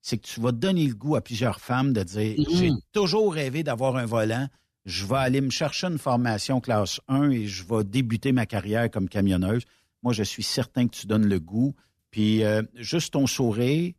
c'est que tu vas donner le goût à plusieurs femmes de dire, mmh. j'ai toujours rêvé d'avoir un volant. Je vais aller me chercher une formation classe 1 et je vais débuter ma carrière comme camionneuse. Moi, je suis certain que tu donnes le goût. Puis euh, juste ton sourire,